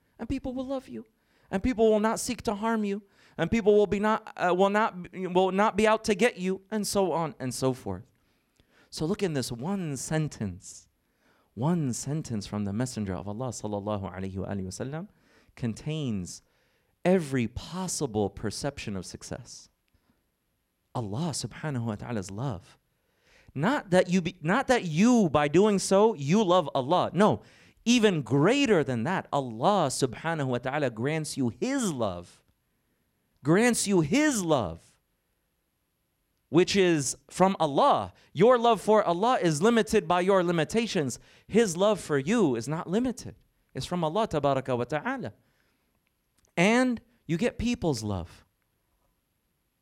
and people will love you and people will not seek to harm you and people will be not uh, will not, will not be out to get you and so on and so forth so look in this one sentence one sentence from the messenger of allah وسلم, contains every possible perception of success allah subhanahu wa ta'ala's love not that, you be, not that you, by doing so, you love Allah. No, even greater than that, Allah subhanahu wa ta'ala grants you His love. Grants you His love, which is from Allah. Your love for Allah is limited by your limitations. His love for you is not limited, it's from Allah tabaraka wa ta'ala. And you get people's love.